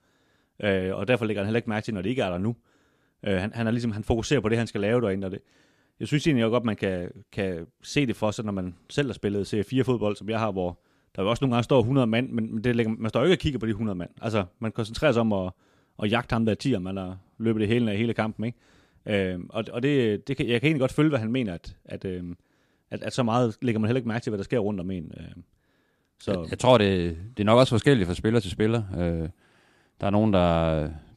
og derfor lægger han heller ikke mærke til, når det ikke er der nu. Øh, han, han, er ligesom, han fokuserer på det, han skal lave derinde, og det, jeg synes egentlig godt, at man kan, kan se det for sig, når man selv har spillet se 4 fodbold, som jeg har, hvor der jo også nogle gange står 100 mand, men det lægger, man står jo ikke og kigger på de 100 mand. Altså, man koncentrerer sig om at, at jagte ham, der er 10, og man løber det hele, hele kampen, ikke? og øhm, og det, det kan, jeg kan egentlig godt følge, hvad han mener, at, at, øhm, at, at, så meget lægger man heller ikke mærke til, hvad der sker rundt om en. Øhm. Så... Jeg, jeg, tror, det, det er nok også forskelligt fra spiller til spiller. Øh, der er nogen, der,